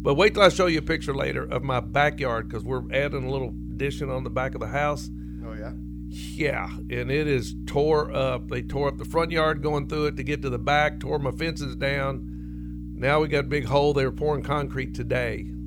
But wait till I show you a picture later of my backyard because we're adding a little addition on the back of the house. Oh yeah, yeah. And it is tore up. They tore up the front yard going through it to get to the back. Tore my fences down. Now we got a big hole. they were pouring concrete today,